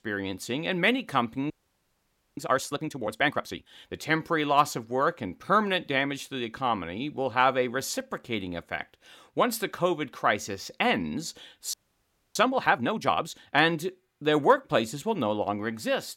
and many companies are slipping towards bankruptcy. The temporary loss of work and permanent damage to the economy will have a reciprocating effect. Once the COVID crisis ends, some will have no jobs and. Their workplaces will no longer